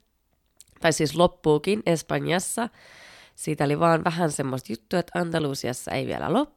Tai siis loppuukin Espanjassa. Siitä oli vaan vähän semmoista juttuja että Andalusiassa ei vielä